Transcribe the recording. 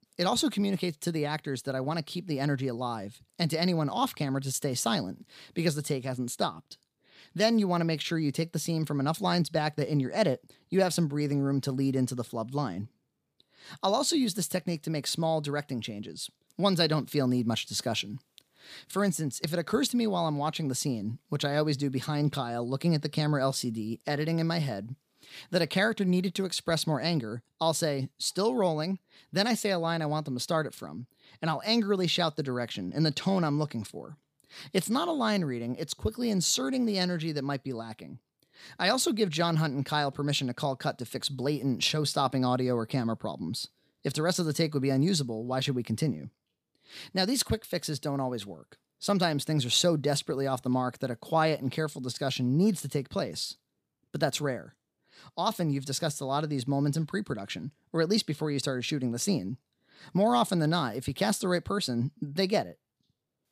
It also communicates to the actors that I want to keep the energy alive and to anyone off camera to stay silent because the take hasn't stopped. Then you want to make sure you take the scene from enough lines back that in your edit, you have some breathing room to lead into the flubbed line. I'll also use this technique to make small directing changes, ones I don't feel need much discussion. For instance, if it occurs to me while I'm watching the scene, which I always do behind Kyle, looking at the camera LCD, editing in my head, that a character needed to express more anger, I'll say, still rolling, then I say a line I want them to start it from, and I'll angrily shout the direction and the tone I'm looking for. It's not a line reading, it's quickly inserting the energy that might be lacking. I also give John Hunt and Kyle permission to call cut to fix blatant, show stopping audio or camera problems. If the rest of the take would be unusable, why should we continue? Now, these quick fixes don't always work. Sometimes things are so desperately off the mark that a quiet and careful discussion needs to take place. But that's rare. Often you've discussed a lot of these moments in pre production, or at least before you started shooting the scene. More often than not, if you cast the right person, they get it.